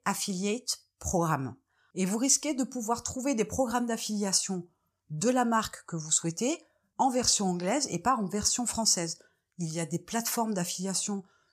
Affiliate Programme. Et vous risquez de pouvoir trouver des programmes d'affiliation de la marque que vous souhaitez en version anglaise et pas en version française. Il y a des plateformes d'affiliation